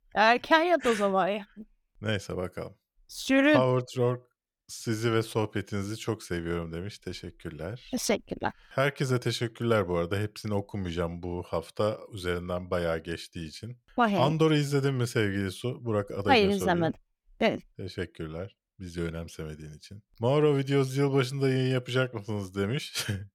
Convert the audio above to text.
Erken yat o zaman Neyse bakalım. Sürün. Sizi ve sohbetinizi çok seviyorum demiş. Teşekkürler. Teşekkürler. Herkese teşekkürler bu arada. Hepsini okumayacağım bu hafta. Üzerinden bayağı geçtiği için. Bahe. Andor'u izledin mi sevgili Su? Burak adayını Hayır izlemedim. Evet. Teşekkürler. Bizi önemsemediğin için. Mauro videosu yılbaşında yayın yapacak mısınız demiş.